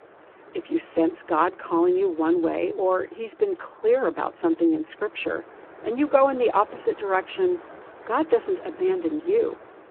If you sense God calling you one way, or He's been clear about something in Scripture, and you go in the opposite direction, God doesn't abandon you,